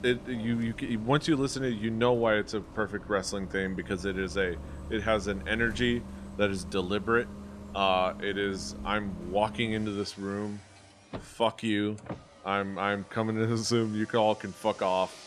It you. You once you listen to, it, you know why it's a perfect wrestling theme because it is a. It has an energy that is deliberate. Uh, it is. I'm walking into this room. Fuck you. I'm I'm coming to assume You can all can fuck off,